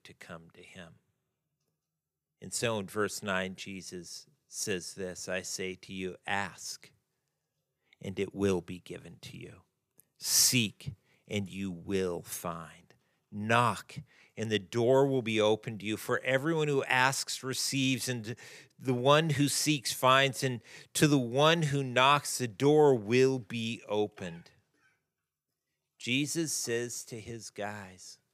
to come to him. And so in verse 9, Jesus says this I say to you ask and it will be given to you, seek and you will find. Knock and the door will be opened to you. For everyone who asks receives, and the one who seeks finds, and to the one who knocks, the door will be opened. Jesus says to his guys,